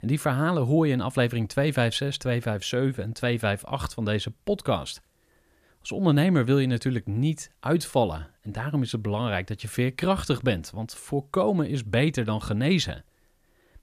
En die verhalen hoor je in aflevering 256, 257 en 258 van deze podcast. Als ondernemer wil je natuurlijk niet uitvallen. En daarom is het belangrijk dat je veerkrachtig bent, want voorkomen is beter dan genezen.